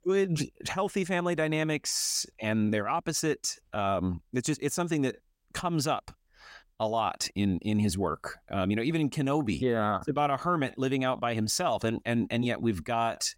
Good healthy family dynamics and their opposite. Um, it's just it's something that comes up a lot in in his work. Um, you know, even in Kenobi. Yeah. It's about a hermit living out by himself and and, and yet we've got